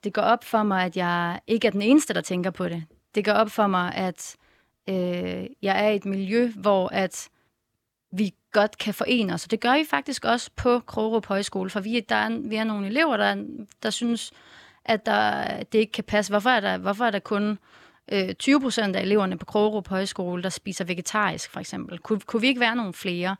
det går op for mig, at jeg ikke er den eneste, der tænker på det. Det går op for mig, at øh, jeg er i et miljø, hvor at vi godt kan forene os. Og det gør vi faktisk også på Krogerup Højskole, for vi, der er, vi er nogle elever, der, der synes, at der, det ikke kan passe. Hvorfor er der, hvorfor er der kun... 20% procent af eleverne på Krogerup Højskole, der spiser vegetarisk, for eksempel. Kun, kunne vi ikke være nogen flere?